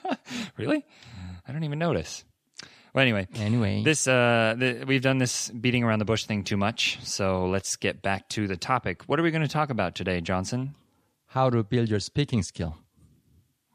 really? I don't even notice. Well, anyway, anyway, this uh, the, we've done this beating around the bush thing too much. So let's get back to the topic. What are we going to talk about today, Johnson? How to build your speaking skill.